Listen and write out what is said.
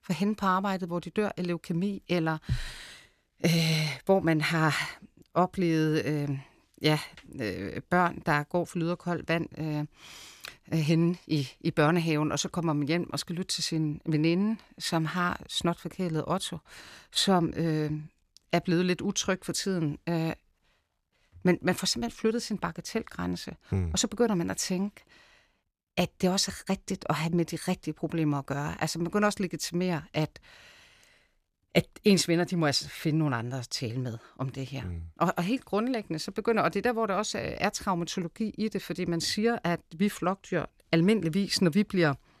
For hen på arbejdet, hvor de dør af leukemi, eller øh, hvor man har oplevet øh, ja, øh, børn, der går for koldt vand, øh, henne i, i børnehaven, og så kommer man hjem og skal lytte til sin veninde, som har snot forkælet Otto, som øh, er blevet lidt utryg for tiden. Æh, men man får simpelthen flyttet sin bagatelgrænse, mm. og så begynder man at tænke, at det også er rigtigt at have med de rigtige problemer at gøre. Altså, man begynder også at legitimere, at at ens venner, de må altså finde nogle andre at tale med om det her. Mm. Og, og helt grundlæggende, så begynder, og det er der, hvor der også er traumatologi i det, fordi man siger, at vi flokdyr almindeligvis, når vi bliver